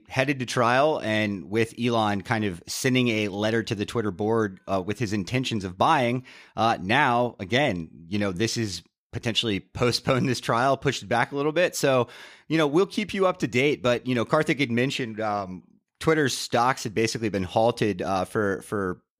headed to trial and with Elon kind of sending a letter to the Twitter board uh, with his intentions of buying. Uh, now, again, you know, this is potentially postponed this trial pushed back a little bit. So, you know, we'll keep you up to date, but you know, Karthik had mentioned, um, Twitter's stocks had basically been halted uh, for for